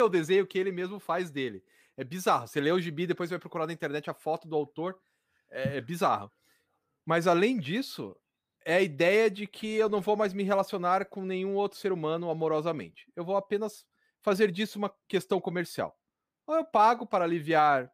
ao desenho que ele mesmo faz dele. É bizarro. Você lê o gibi, depois vai procurar na internet a foto do autor. É bizarro. Mas além disso é a ideia de que eu não vou mais me relacionar com nenhum outro ser humano amorosamente. Eu vou apenas fazer disso uma questão comercial. Ou eu pago para aliviar